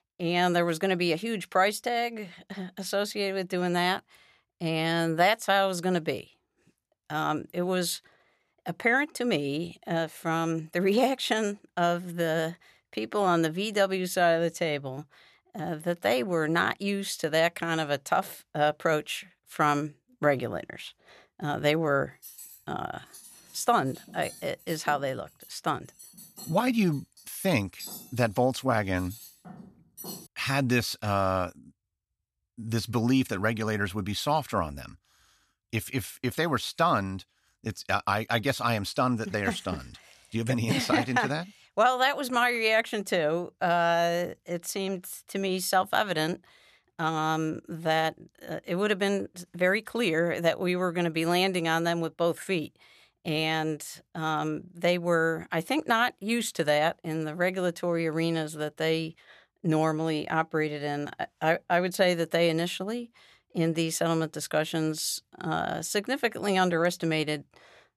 and there was going to be a huge price tag associated with doing that and that's how it was going to be um, it was apparent to me uh, from the reaction of the people on the vw side of the table uh, that they were not used to that kind of a tough uh, approach from regulators uh, they were uh, stunned is how they looked stunned why do you think that volkswagen had this uh, this belief that regulators would be softer on them if if if they were stunned. It's I, I guess I am stunned that they are stunned. Do you have any insight into that? well, that was my reaction too. Uh, it seemed to me self evident um, that uh, it would have been very clear that we were going to be landing on them with both feet, and um, they were, I think, not used to that in the regulatory arenas that they normally operated in I, I would say that they initially in these settlement discussions uh, significantly underestimated